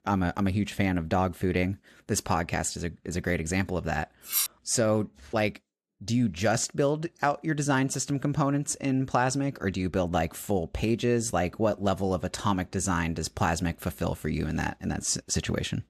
a I'm a huge fan of dog fooding. This podcast is a is a great example of that. So like. Do you just build out your design system components in Plasmic or do you build like full pages like what level of atomic design does Plasmic fulfill for you in that in that s- situation